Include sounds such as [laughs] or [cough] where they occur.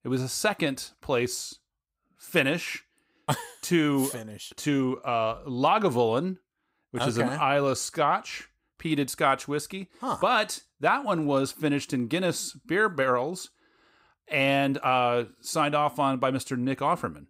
It was a second place finish to, [laughs] finish. to uh, Lagavulin, which okay. is an Isla Scotch peated Scotch whiskey, huh. but... That one was finished in Guinness beer barrels, and uh, signed off on by Mr. Nick Offerman.